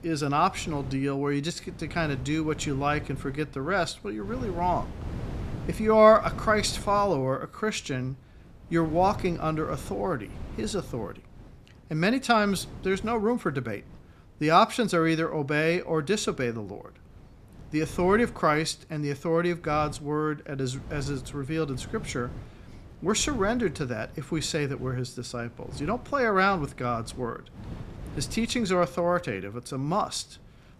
is an optional deal where you just get to kind of do what you like and forget the rest, well, you're really wrong. If you are a Christ follower, a Christian, you're walking under authority, His authority. And many times there's no room for debate. The options are either obey or disobey the Lord. The authority of Christ and the authority of God's word as it's revealed in Scripture, we're surrendered to that if we say that we're His disciples. You don't play around with God's word. His teachings are authoritative, it's a must.